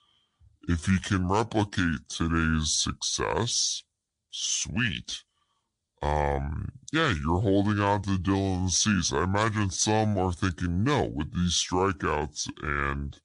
If you can replicate today's success, sweet. Um, yeah, you're holding on to Dylan Cease. I imagine some are thinking, no, with these strikeouts and